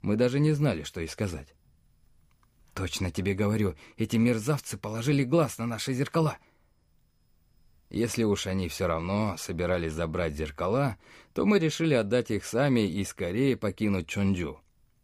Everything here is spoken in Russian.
мы даже не знали, что и сказать». Точно тебе говорю, эти мерзавцы положили глаз на наши зеркала. Если уж они все равно собирались забрать зеркала, то мы решили отдать их сами и скорее покинуть Чунджу.